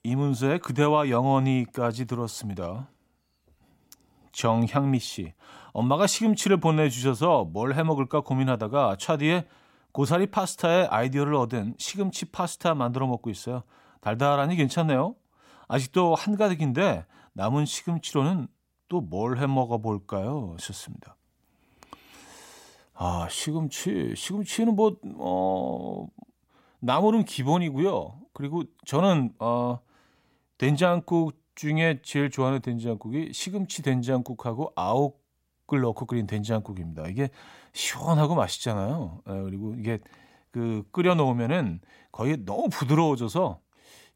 이문세의 그대와 영원히까지 들었습니다. 정향미씨, 엄마가 시금치를 보내주셔서 뭘해 먹을까 고민하다가 차 뒤에 고사리 파스타의 아이디어를 얻은 시금치 파스타 만들어 먹고 있어요. 달달하니 괜찮네요. 아직도 한가득인데 남은 시금치로는 또뭘해 먹어 볼까요? 좋습니다. 아, 시금치. 시금치는 뭐어 뭐, 나물은 기본이고요. 그리고 저는 어 된장국 중에 제일 좋아하는 된장국이 시금치 된장국하고 아욱을 넣고 끓인 된장국입니다. 이게 시원하고 맛있잖아요. 그리고 이게 그 끓여 놓으면은 거의 너무 부드러워져서